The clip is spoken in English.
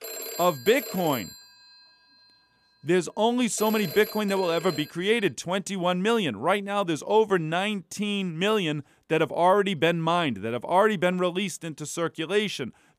of bitcoin there's only so many bitcoin that will ever be created 21 million right now there's over 19 million that have already been mined that have already been released into circulation